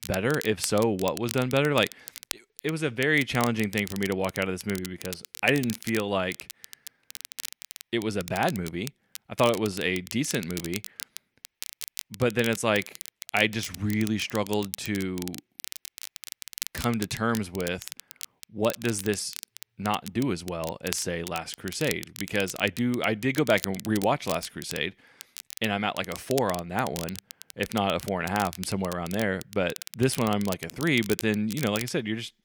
better if so what was done better like it, it was a very challenging thing for me to walk out of this movie because I didn't feel like it was a bad movie. I thought it was a decent movie, but then it's like I just really struggled to come to terms with what does this not do as well as say Last Crusade? Because I do, I did go back and rewatch Last Crusade, and I'm at like a four on that one, if not a four and a half, and somewhere around there. But this one, I'm like a three. But then you know, like I said, you're just